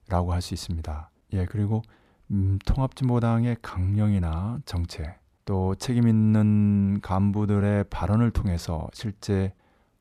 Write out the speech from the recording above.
할수 있습니다. 예, 그리고 통합진보당의 강령이나 정책, 또 책임 있는 간부들의 발언을 통해서 실제